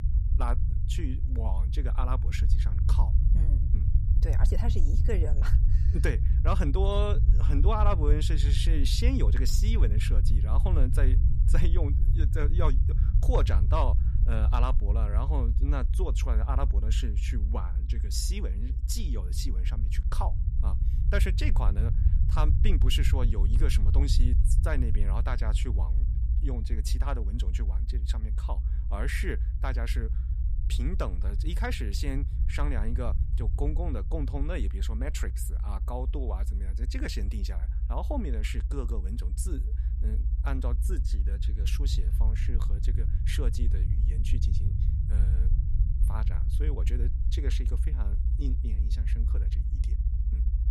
拉，去往这个阿拉伯设计上靠。嗯嗯。对，而且他是一个人嘛。对，然后很多很多阿拉伯人是是是先有这个西文的设计，然后呢，再再用要要扩展到呃阿拉伯了，然后那做出来的阿拉伯呢是去往这个西文既有的西文上面去靠啊。但是这款呢，它并不是说有一个什么东西在那边，然后大家去往用这个其他的文种去往这里上面靠，而是大家是。平等的，一开始先商量一个就公共的、共通的，也比如说 matrix 啊、高度啊怎么样，在这个先定下来，然后后面呢是各个文种自嗯按照自己的这个书写方式和这个设计的语言去进行呃发展，所以我觉得这个是一个非常印令人印象深刻的这一点，